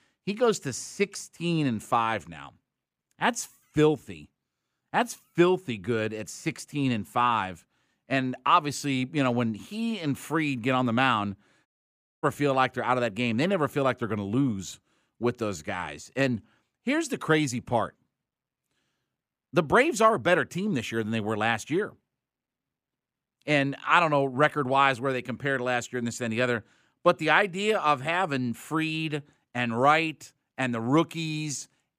he goes to 16 and 5 now that's filthy that's filthy good at 16 and 5 and obviously you know when he and freed get on the mound never feel like they're out of that game they never feel like they're going to lose with those guys and here's the crazy part the Braves are a better team this year than they were last year, and I don't know record-wise where they compared last year and this and the other. But the idea of having Freed and Wright and the rookies